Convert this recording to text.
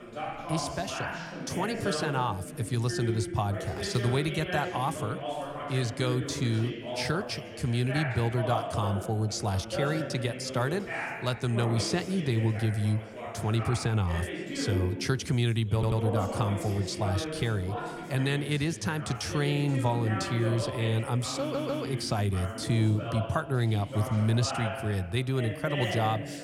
a special 20% off if you listen to this podcast. So the way to get that offer is go to church com forward slash carry to get started let them know we sent you they will give you 20% off so church com forward slash carry and then it is time to train volunteers and i'm so excited to be partnering up with ministry grid they do an incredible job